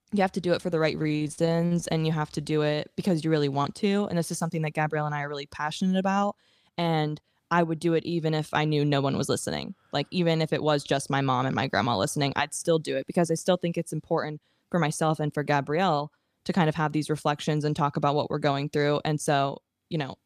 you have to do it for the right reasons and you have to do it because you really want to and this is something that gabrielle and i are really passionate about and i would do it even if i knew no one was listening like even if it was just my mom and my grandma listening i'd still do it because i still think it's important for myself and for gabrielle to kind of have these reflections and talk about what we're going through and so you know